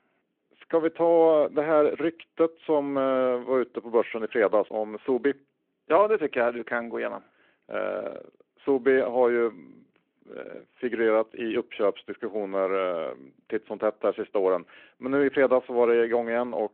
Ska vi ta det här ryktet som eh, var ute på börsen i fredags om Sobi? Ja, det tycker jag du kan gå igenom. Eh, Sobi har ju figurerat i uppköpsdiskussioner titt som tätt de sista åren. Men nu i så var det igång igen